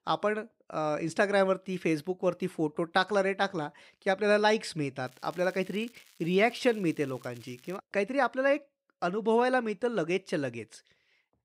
आपण uh, इंस्टाग्रामवरती फेसबुकवरती photo टाकला रे टाकला की आपल्याला लाईक्स मिळतात आपल्याला काहीतरी रिॲक्शन मिळते लोकांची किंवा काहीतरी आपल्याला एक अनुभवायला मिळतं लगेचच्या लगेच